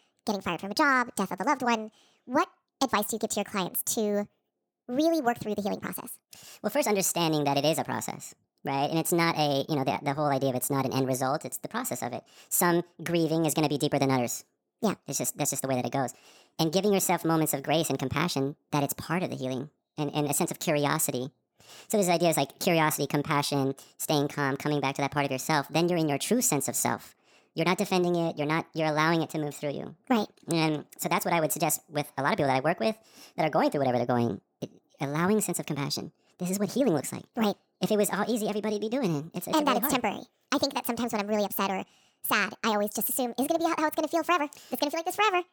getting fired from a job, death of a loved one, what advice do you give to your clients to really work through the healing process? Well, first understanding that it is a process. Right, and it's not a you know the the whole idea of it's not an end result; it's the process of it. Some grieving is going to be deeper than others. Yeah, it's just that's just the way that it goes. And giving yourself moments of grace and compassion—that it's part of the healing, and and a sense of curiosity. So there's ideas like curiosity, compassion, staying calm, coming back to that part of yourself. Then you're in your true sense of self. You're not defending it, you're not you're allowing it to move through you right and so that's what I would suggest with a lot of people that I work with that are going through whatever they're going it, allowing sense of compassion this is what healing looks like right If it was all easy, everybody'd be doing it. it's, its and a that really it's hard. temporary. I think that sometimes when I'm really upset or sad, I always just assume is going to be how it's going to feel forever It's going to feel like this forever